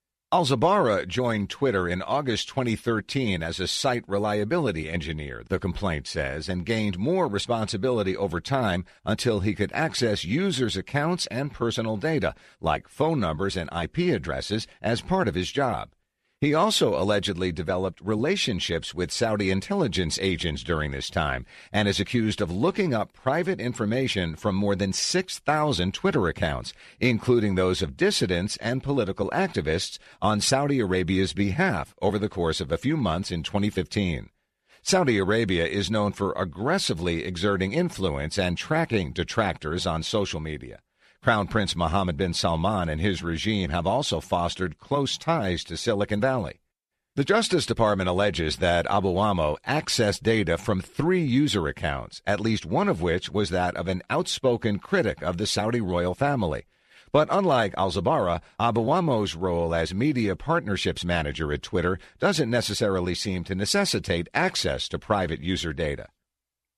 Zabara joined Twitter in August 2013 as a site reliability engineer the complaint says and gained more responsibility over time until he could access users accounts and personal data like phone numbers and IP addresses as part of his job he also allegedly developed relationships with Saudi intelligence agents during this time and is accused of looking up private information from more than 6,000 Twitter accounts, including those of dissidents and political activists on Saudi Arabia's behalf over the course of a few months in 2015. Saudi Arabia is known for aggressively exerting influence and tracking detractors on social media. Crown Prince Mohammed bin Salman and his regime have also fostered close ties to Silicon Valley. The Justice Department alleges that Abu Amo accessed data from three user accounts, at least one of which was that of an outspoken critic of the Saudi royal family. But unlike Al-Zabara, Abu Amo's role as media partnerships manager at Twitter doesn't necessarily seem to necessitate access to private user data.